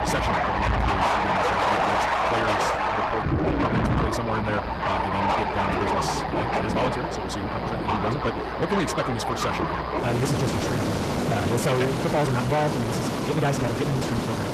session of these otas begins next week. Gribs, players, going to report monday, tuesday, somewhere in there, uh, and then get down to business again. it is voluntary, so we'll see who comes and who doesn't. but what can we expect in this first session here? i mean, this is just your straight-up working out. Uh, yes. so yeah. footballs are not involved. I mean, this is getting the guys together, getting them in the strength program,